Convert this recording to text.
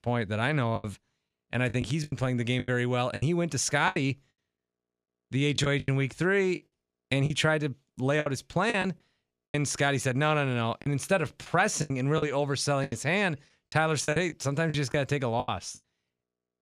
point that i know of and i think he's been playing the game very well and he went to scotty the h-o-h in week three and he tried to lay out his plan and scotty said no no no no and instead of pressing and really overselling his hand tyler said hey sometimes you just gotta take a loss